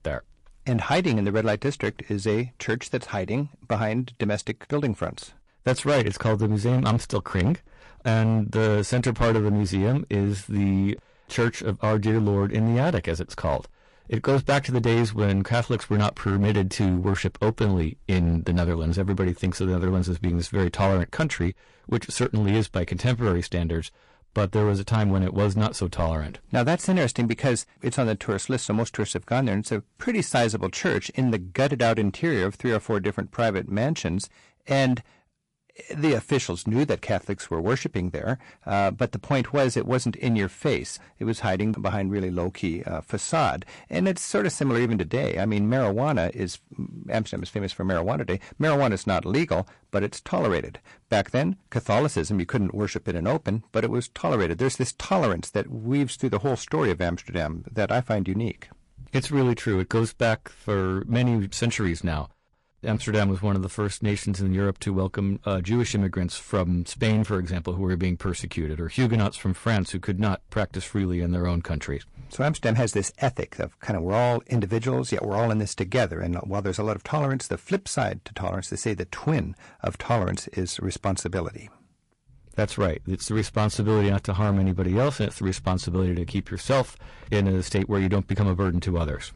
there. And hiding in the red light district is a church that's hiding behind domestic building fronts. That's right. It's called the Museum Amstelkring and the center part of the museum is the church of our dear lord in the attic as it's called it goes back to the days when catholics were not permitted to worship openly in the netherlands everybody thinks of the netherlands as being this very tolerant country which it certainly is by contemporary standards but there was a time when it was not so tolerant now that's interesting because it's on the tourist list so most tourists have gone there and it's a pretty sizable church in the gutted out interior of three or four different private mansions and the officials knew that Catholics were worshiping there, uh, but the point was it wasn't in your face. It was hiding behind really low key uh, facade. And it's sort of similar even today. I mean, marijuana is Amsterdam is famous for marijuana day. Marijuana is not legal, but it's tolerated. Back then, Catholicism, you couldn't worship it in open, but it was tolerated. There's this tolerance that weaves through the whole story of Amsterdam that I find unique. It's really true. It goes back for many centuries now amsterdam was one of the first nations in europe to welcome uh, jewish immigrants from spain, for example, who were being persecuted, or huguenots from france who could not practice freely in their own countries. so amsterdam has this ethic of, kind of, we're all individuals, yet we're all in this together. and while there's a lot of tolerance, the flip side to tolerance, they say, the twin of tolerance is responsibility that's right it's the responsibility not to harm anybody else and it's the responsibility to keep yourself in a state where you don't become a burden to others